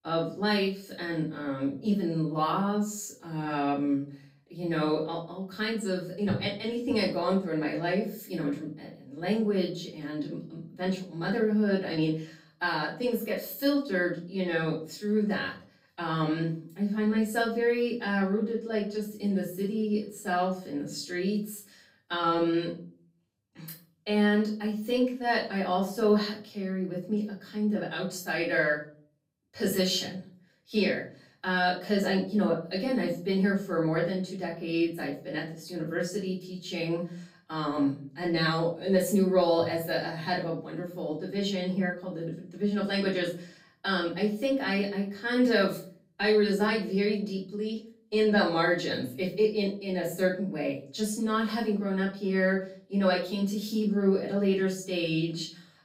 of life and um, even loss. Um, you know, all, all kinds of you know, anything I've gone through in my life. You know, in, term, in language and eventual motherhood. I mean, uh, things get filtered. You know, through that. Um, I find myself very uh, rooted, like just in the city itself, in the streets. Um, and i think that i also ha- carry with me a kind of outsider position here because uh, i you know again i've been here for more than two decades i've been at this university teaching um, and now in this new role as the head of a wonderful division here called the D- division of languages um, i think I, I kind of i reside very deeply in the margins if in, in a certain way just not having grown up here you know i came to hebrew at a later stage